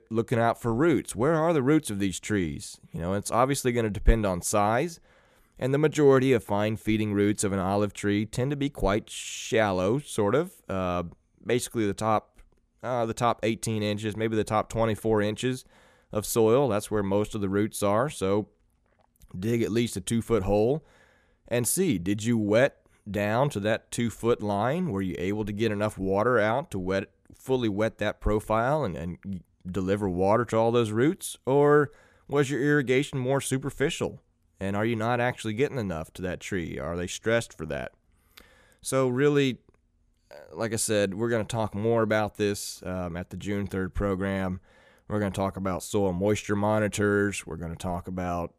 looking out for roots. Where are the roots of these trees? You know, it's obviously going to depend on size. And the majority of fine feeding roots of an olive tree tend to be quite shallow, sort of. Uh, basically, the top, uh, the top 18 inches, maybe the top 24 inches of soil. That's where most of the roots are. So, dig at least a two foot hole and see did you wet down to that two foot line? Were you able to get enough water out to wet, fully wet that profile and, and deliver water to all those roots? Or was your irrigation more superficial? And are you not actually getting enough to that tree? Are they stressed for that? So, really, like I said, we're going to talk more about this um, at the June 3rd program. We're going to talk about soil moisture monitors. We're going to talk about